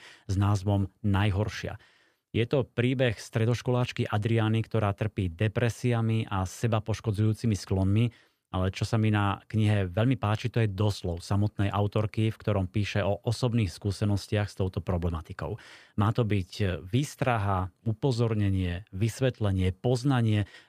s názvom Najhoršia. Je to príbeh stredoškoláčky Adriány, ktorá trpí depresiami a sebapoškodzujúcimi sklonmi, ale čo sa mi na knihe veľmi páči, to je doslov samotnej autorky, v ktorom píše o osobných skúsenostiach s touto problematikou. Má to byť výstraha, upozornenie, vysvetlenie, poznanie,